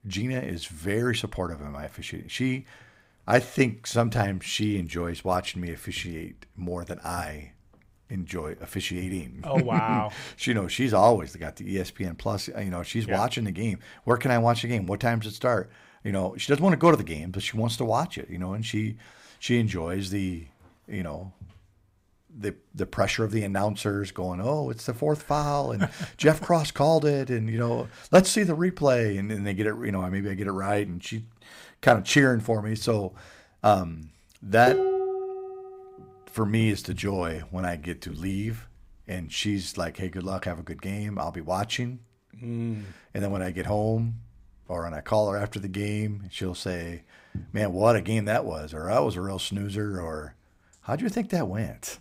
Gina is very supportive of my officiating. She I think sometimes she enjoys watching me officiate more than I enjoy officiating. Oh wow! she, you know, she's always got the ESPN Plus. You know, she's yep. watching the game. Where can I watch the game? What time does it start? You know, she doesn't want to go to the game, but she wants to watch it. You know, and she she enjoys the you know the the pressure of the announcers going. Oh, it's the fourth foul, and Jeff Cross called it, and you know, let's see the replay, and then they get it. You know, maybe I get it right, and she kind of cheering for me. so um, that, for me, is the joy when i get to leave. and she's like, hey, good luck, have a good game. i'll be watching. Mm. and then when i get home, or when i call her after the game, she'll say, man, what a game that was, or i was a real snoozer, or how do you think that went?